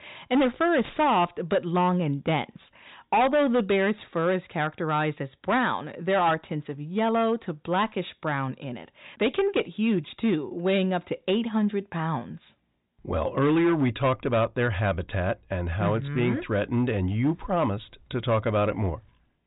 and their fur is soft but long and dense. Although the bear's fur is characterized as brown, there are tints of yellow to blackish brown in it. They can get huge too, weighing up to 800 pounds. Well, earlier we talked about their habitat and how mm-hmm. it's being threatened, and you promised to talk about it more.